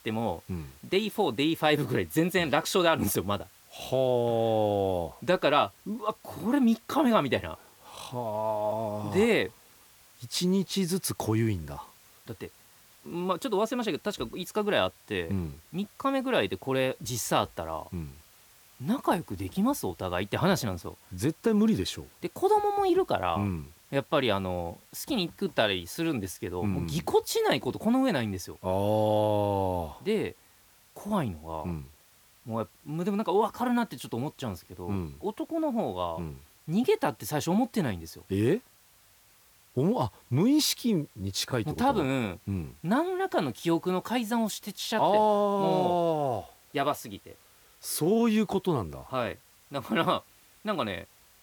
ても、うん、デイ4デイ5ぐらい全然楽勝であるんですよまだ。うん、はあだからうわこれ3日目がみたいな。はでちょっと忘れましたけど確か5日ぐらいあって、うん、3日目ぐらいでこれ実際あったら。うん仲良くできますお互いって話なんですよ。絶対無理でしょう。で子供もいるから、うん、やっぱりあの好きに行くったりするんですけど、うん、ぎこちないことこの上ないんですよ。あで怖いのは、うん、もうでもなんか分かるなってちょっと思っちゃうんですけど、うん、男の方が逃げたって最初思ってないんですよ。うん、え？おもあ無意識に近いってこと思う。多分、うん、何らかの記憶の改ざんをしてちゃってあもうやばすぎて。そういういことなんだ,、はい、だからなんかね